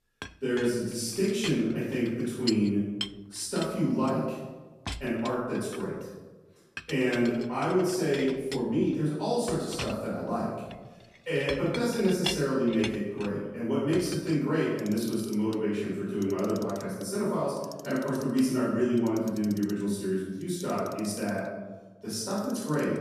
there is a distinction, I think, between stuff you like and art that's great. And I would say for me, there's all sorts of stuff that I like, but doesn't necessarily make it great. And what makes the thing great, and this was the motivation for doing my other podcast, the Cinephiles, and of course the reason I really wanted to do the original series with you, Scott, is that the stuff that's great,